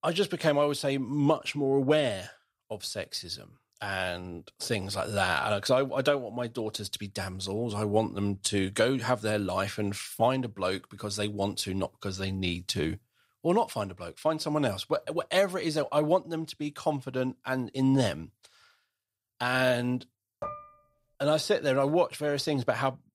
I just became, I would say, much more aware of sexism and things like that. Because I, I don't want my daughters to be damsels. I want them to go have their life and find a bloke because they want to, not because they need to. Or not find a bloke, find someone else. But whatever it is, I want them to be confident and in them. And, and I sit there and I watch various things about how,